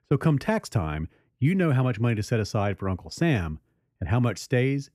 so come tax time, you know how much money to set aside for uncle sam and how much stays